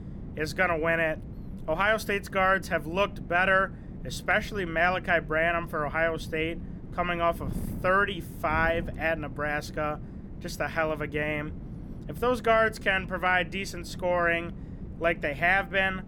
is going to win it. Ohio State's guards have looked better, especially Malachi Branham for Ohio State, coming off of 35 at Nebraska. Just a hell of a game. If those guards can provide decent scoring like they have been,